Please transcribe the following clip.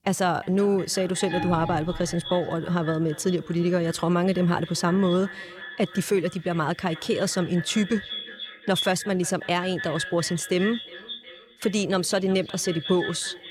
altså nu sagde du selv, at du har arbejdet på Christiansborg og har været med tidligere politikere, jeg tror mange af dem har det på samme måde, at de føler, at de bliver meget karikeret som en type, når først man ligesom er en, der også bruger sin stemme. Fordi når, så er det nemt at sætte i bås.